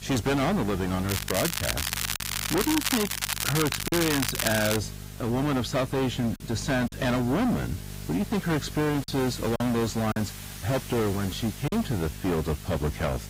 she's been on the Living on Earth broadcast. What do you think her experience as a woman of South Asian descent and a woman, what do you think her experiences along those lines helped her when she came to the field of public health?